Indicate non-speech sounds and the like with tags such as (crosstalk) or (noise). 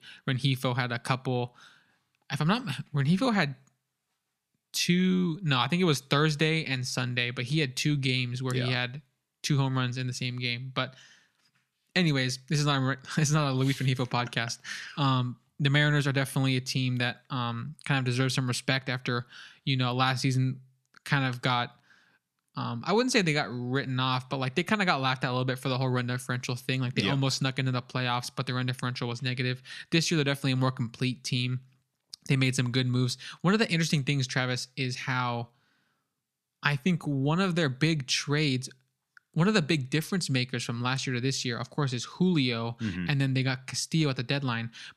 Renifo had a couple. If I'm not, Renifo had two. No, I think it was Thursday and Sunday, but he had two games where yeah. he had two home runs in the same game. But, anyways, this is not a, this is not a Luis Renifo (laughs) podcast. Um, the Mariners are definitely a team that um, kind of deserves some respect after you know last season kind of got. I wouldn't say they got written off, but like they kind of got laughed at a little bit for the whole run differential thing. Like they almost snuck into the playoffs, but the run differential was negative. This year, they're definitely a more complete team. They made some good moves. One of the interesting things, Travis, is how I think one of their big trades, one of the big difference makers from last year to this year, of course, is Julio. Mm -hmm. And then they got Castillo at the deadline.